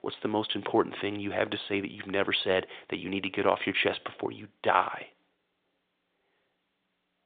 What's the most important thing you have to say that you've never said that you need to get off your chest before you die?